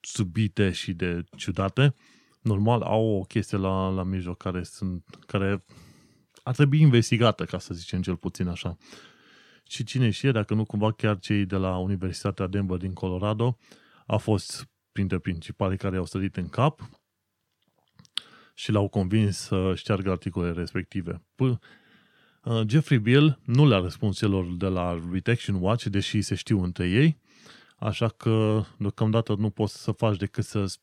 subite și de ciudate, normal au o chestie la, la mijloc care, sunt, care ar trebui investigată, ca să zicem cel puțin așa. Și cine știe, dacă nu cumva chiar cei de la Universitatea Denver din Colorado a fost printre principalii care au stărit în cap și l-au convins să șteargă articolele respective. P- uh, Jeffrey Bill nu le-a răspuns celor de la Retection Watch, deși se știu între ei, așa că deocamdată nu poți să faci decât să